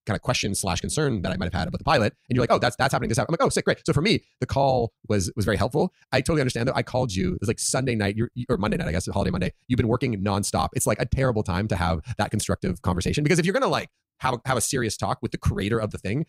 kind of question slash concern that I might have had about the pilot. And you're like, oh, that's that's happening. This happened. I'm like, oh, sick, great. So for me, the call was was very helpful. I totally understand though. I called you. It was like Sunday night, you're, or Monday night, I guess, Holiday Monday. You've been working nonstop. It's like a terrible time to have that constructive conversation because if you're gonna like have a have a serious talk with the creator of the thing,